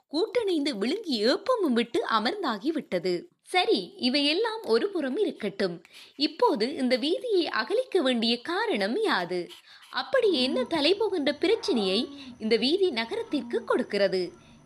கூட்டணிந்து விழுங்கி ஏப்பமும் விட்டு அமர்ந்தாகி விட்டது சரி இவையெல்லாம் ஒரு புறம் இருக்கட்டும் இப்போது இந்த வீதியை அகலிக்க வேண்டிய காரணம் யாது அப்படி என்ன தலை போகின்ற பிரச்சனையை இந்த வீதி நகரத்திற்கு கொடுக்கிறது